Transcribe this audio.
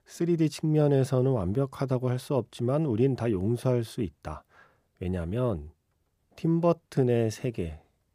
3D 측면에서는 완벽하다고 할수 없지만 우린 다 용서할 수 있다. 왜냐면, 팀버튼의 세계,